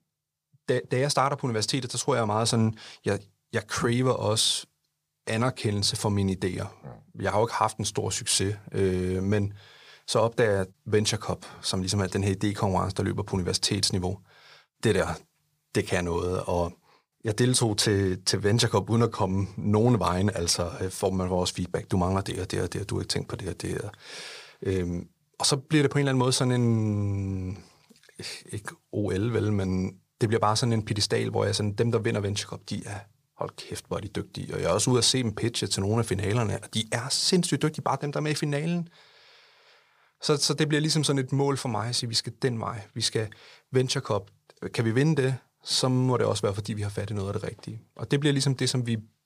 da jeg starter på universitetet, så tror jeg, jeg er meget sådan, jeg, jeg craver også anerkendelse for mine idéer. Jeg har jo ikke haft en stor succes, øh, men så opdager jeg Venture Cup, som ligesom er den her idékonkurrence, der løber på universitetsniveau. Det der, det kan noget. Og jeg deltog til, til Venture Cup, uden at komme nogen vejen, altså får man vores feedback. Du mangler det, og det, og det, og du har ikke tænkt på det, og det. Øhm, og så bliver det på en eller anden måde sådan en, ikke OL vel, men det bliver bare sådan en pedestal, hvor jeg sådan dem, der vinder Venture Cup, de er, helt kæft, hvor er de dygtige. Og jeg er også ude at se dem pitch til nogle af finalerne, og de er sindssygt dygtige, bare dem, der er med i finalen, så, så det bliver ligesom sådan et mål for mig, at sige, at vi skal den vej. Vi skal Venture Cup. Kan vi vinde det? Så må det også være, fordi vi har fat i noget af det rigtige. Og det bliver ligesom det, som vi